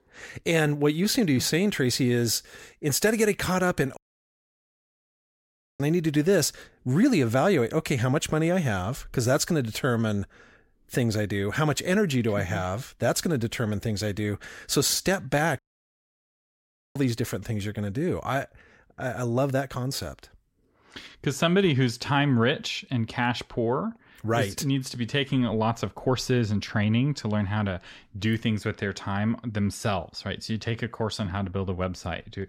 And what you seem to be saying, Tracy, is instead of getting caught up in, and I need to do this, really evaluate, okay, how much money I have, because that's going to determine things I do. How much energy do I have? That's going to determine things I do. So step back all these different things you're going to do. I, I love that concept. Because somebody who's time rich and cash poor right. is, needs to be taking lots of courses and training to learn how to do things with their time themselves, right? So you take a course on how to build a website, you